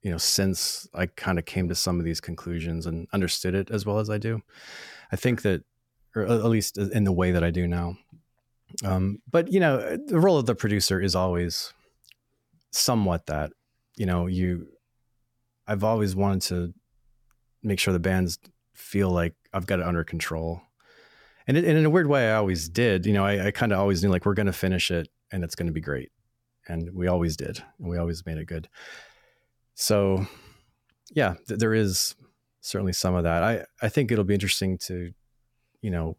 You know, since I kind of came to some of these conclusions and understood it as well as I do, I think that, or at least in the way that I do now. Um, but, you know, the role of the producer is always somewhat that, you know, you, I've always wanted to make sure the bands feel like I've got it under control. And, it, and in a weird way, I always did, you know, I, I kind of always knew like we're going to finish it and it's going to be great. And we always did, and we always made it good. So, yeah, th- there is certainly some of that. I, I think it'll be interesting to, you know,